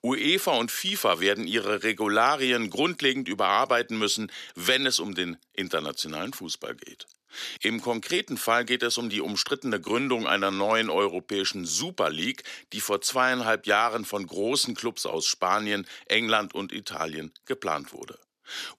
UEFA und FIFA werden ihre Regularien grundlegend überarbeiten müssen, wenn es um den internationalen Fußball geht. Im konkreten Fall geht es um die umstrittene Gründung einer neuen europäischen Super League, die vor zweieinhalb Jahren von großen Clubs aus Spanien, England und Italien geplant wurde.